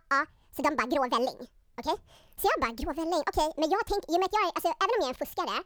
a. Ah. så de bara, grå välling. Okej? Okay? Så jag bara, grå välling, okej, okay, men jag tänker, alltså, även om jag är en fuskare,